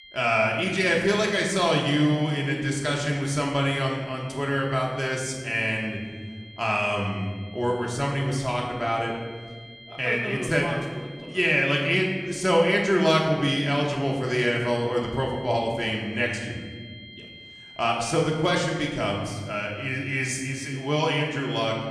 EJ. I feel like I saw you in a discussion with somebody on on Twitter about this, and um, or, or somebody was talking about it, and uh, I, I it's that, to it. that yeah, like that an, thing, yeah. so Andrew Luck will be eligible for the NFL or the Pro Football Hall of Fame next year. Uh, so the question becomes: uh, Is is is will Andrew Luck